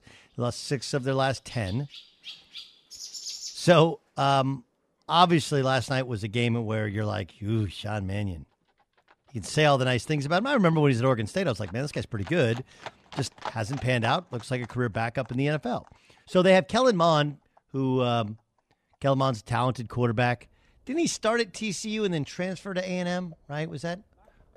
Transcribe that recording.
lost six of their last ten. So um, obviously, last night was a game where you're like, "Ooh, Sean Mannion." You can say all the nice things about him. I remember when he's at Oregon State, I was like, "Man, this guy's pretty good," just hasn't panned out. Looks like a career backup in the NFL. So they have Kellen Mon who um, Kellen Mond's a talented quarterback. Didn't he start at TCU and then transfer to A and M? Right? Was that?